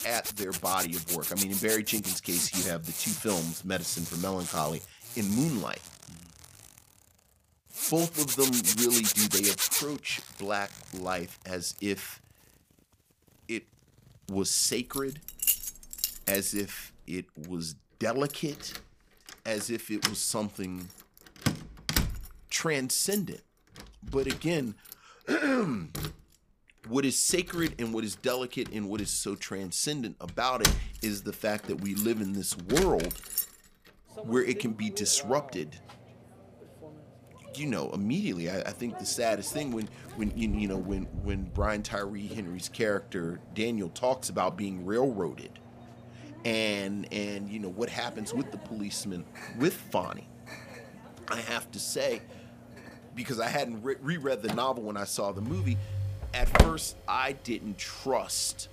at their body of work i mean in barry jenkins case you have the two films medicine for melancholy and moonlight both of them really do. They approach Black life as if it was sacred, as if it was delicate, as if it was something transcendent. But again, what is sacred and what is delicate and what is so transcendent about it is the fact that we live in this world where it can be disrupted. You know, immediately, I, I think the saddest thing when, when, you, you know, when, when Brian Tyree Henry's character Daniel talks about being railroaded and, and, you know, what happens with the policeman with Fonny, I have to say, because I hadn't reread the novel when I saw the movie, at first I didn't trust